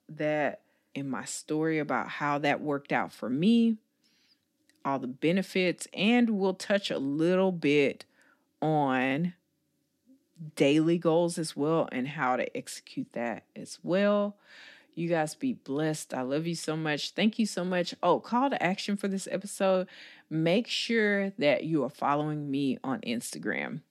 that in my story about how that worked out for me, all the benefits, and we'll touch a little bit on daily goals as well and how to execute that as well you guys be blessed i love you so much thank you so much oh call to action for this episode make sure that you are following me on instagram